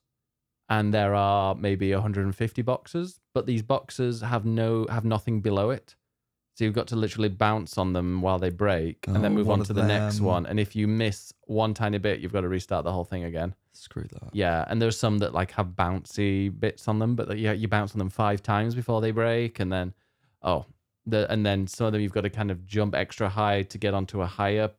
and there are maybe 150 boxes, but these boxes have no have nothing below it. So you've got to literally bounce on them while they break, oh, and then move on to the them. next one. And if you miss one tiny bit, you've got to restart the whole thing again. Screw that! Yeah, and there's some that like have bouncy bits on them, but yeah, you bounce on them five times before they break, and then oh, the, and then some of them you've got to kind of jump extra high to get onto a higher